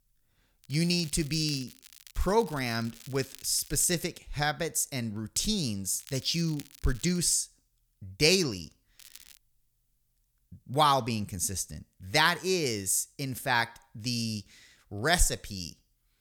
You need to be programmed with specific habits and routines that you produce daily while being consistent. That is, in fact, the recipe.